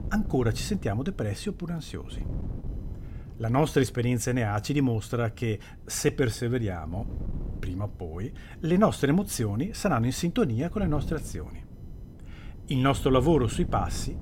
ancora ci sentiamo depressi oppure ansiosi. La nostra esperienza nea ci dimostra che se perseveriamo, Prima o poi le nostre emozioni saranno in sintonia con le nostre azioni. Il nostro lavoro sui passi